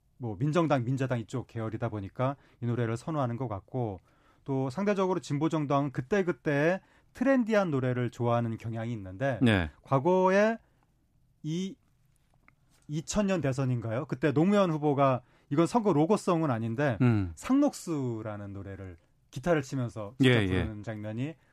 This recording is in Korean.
뭐 민정당, 민자당 이쪽 계열이다 보니까 이 노래를 선호하는 것 같고 또 상대적으로 진보정당은 그때그때 트렌디한 노래를 좋아하는 경향이 있는데 네. 과거에 이, 2000년 대선인가요? 그때 노무현 후보가 이건 선거 로고성은 아닌데 음. 상록수라는 노래를 기타를 치면서 직접 예, 예. 부르는 장면이